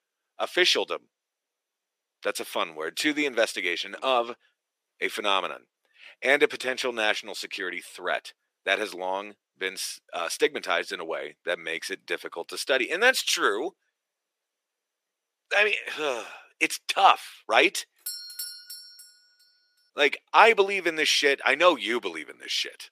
officialdom. That's a fun word to the investigation of a phenomenon and a potential national security threat that has long been uh, stigmatized in a way that makes it difficult to study. And that's true. I mean, it's tough, right? Like, I believe in this shit. I know you believe in this shit.